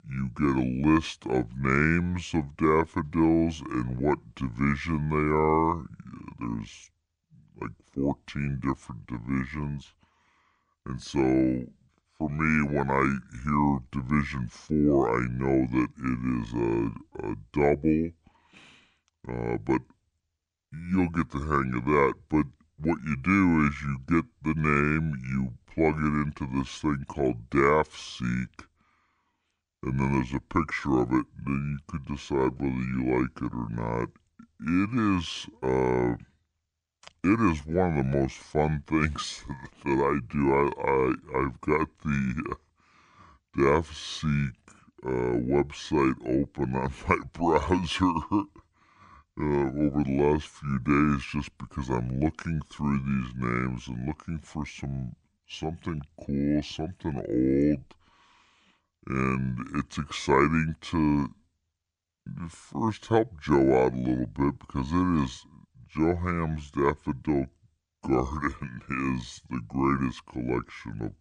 you get a list of names of daffodils and what division they are. There's like 14 different divisions. And so for me, when I hear division four, I know that it is a, a double. Uh, but you'll get the hang of that. But what you do is you get the name, you plug it into this thing called DAF Seek, and then there's a picture of it. and Then you could decide whether you like it or not. It is. Uh, it is one of the most fun things that I do. I have got the uh, Daffseek uh, website open on my browser uh, over the last few days, just because I'm looking through these names and looking for some something cool, something old, and it's exciting to first help Joe out a little bit because it is Joe Ham's Daffodil Garden is the greatest collection of